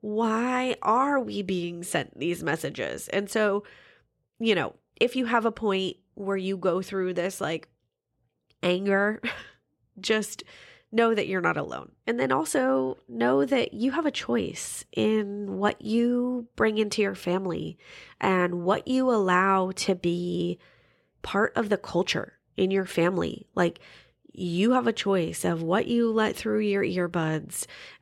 why are we being sent these messages and so you know if you have a point where you go through this like anger just Know that you're not alone. And then also know that you have a choice in what you bring into your family and what you allow to be part of the culture in your family. Like you have a choice of what you let through your earbuds